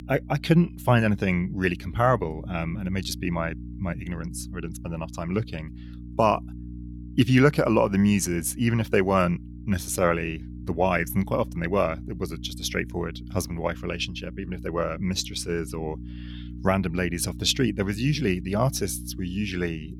I, I couldn't find anything really comparable. Um, and it may just be my my ignorance, or I didn't spend enough time looking. But if you look at a lot of the muses, even if they weren't necessarily the wives, and quite often they were, it wasn't just a straightforward husband wife relationship. Even if they were mistresses or random ladies off the street, there was usually the artists were usually